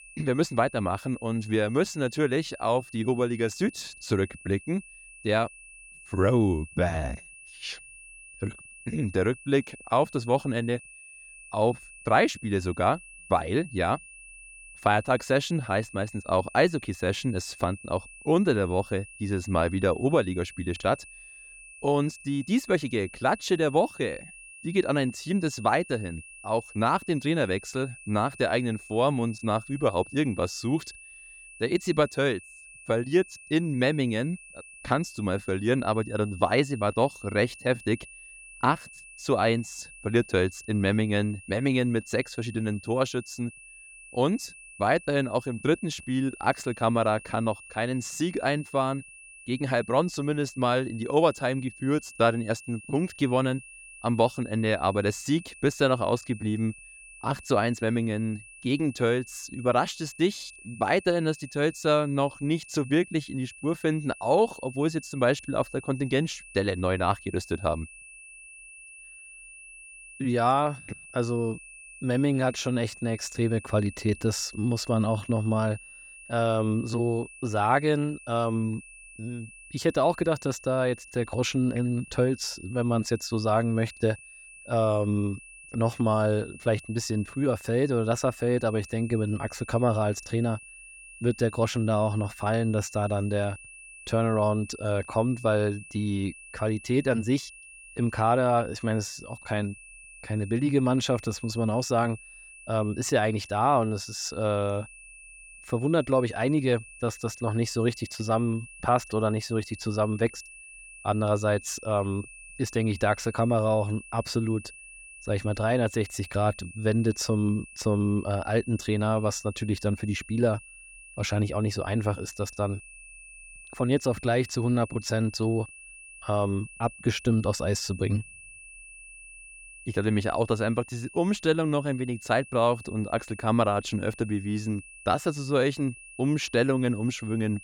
Wir müssen weitermachen. Und wir müssen natürlich auf die Oberliga Süd zurückblicken. Der Throwback. Der Rückblick auf das Wochenende, auf drei Spiele sogar, weil ja, Feiertagssession heißt meistens auch Eishockey-Session. Es fanden auch unter der Woche dieses Mal wieder Oberligaspiele statt. Und die dieswöchige Klatsche der Woche, die geht an ein Team, das weiterhin auch nach dem Trainerwechsel, nach der eigenen Form und nach wie überhaupt irgendwas sucht. Der Itzi Batölz verliert in Memmingen. Kannst du mal verlieren, aber die Art und Weise war doch recht heftig. 8 zu 1 verliert Tölz in Memmingen. Memmingen mit sechs verschiedenen Torschützen. Und weiterhin auch im dritten Spiel. Axel Kamera kann noch keinen Sieg einfahren. Gegen Heilbronn zumindest mal in die Overtime geführt. Da den ersten Punkt gewonnen am Wochenende. Aber der Sieg bis bisher noch ausgeblieben. 8 zu 1 Memmingen gegen Tölz. Überrascht es dich weiterhin, dass die Tölzer noch nicht so wirklich in die Spur finden? Auch, obwohl sie jetzt zum Beispiel auf der Kontingentstelle neu nachgerüstet haben. Ja, also Memming hat schon echt eine extreme Qualität. Das muss man auch nochmal ähm, so sagen. Ähm, ich hätte auch gedacht, dass da jetzt der Groschen in Tölz, wenn man es jetzt so sagen möchte, ähm, nochmal vielleicht ein bisschen früher fällt oder dass er fällt. Aber ich denke, mit dem Axel Kamera als Trainer wird der Groschen da auch noch fallen, dass da dann der Turnaround äh, kommt, weil die Qualität an sich im Kader, ich meine, es ist auch kein. Keine billige Mannschaft, das muss man auch sagen, ähm, ist ja eigentlich da und es ist äh, verwundert, glaube ich, einige, dass das noch nicht so richtig zusammenpasst oder nicht so richtig zusammenwächst. Andererseits ähm, ist, denke ich, Darkse Kamera auch ein absolut, sage ich mal, 360-Grad-Wende zum, zum äh, alten Trainer, was natürlich dann für die Spieler wahrscheinlich auch nicht so einfach ist, das dann von jetzt auf gleich zu 100 so ähm, abgestimmt aufs Eis zu bringen. Ich dachte nämlich auch, dass er einfach diese Umstellung noch ein wenig Zeit braucht und Axel Kamerad schon öfter bewiesen, dass er zu solchen Umstellungen, Umschwüngen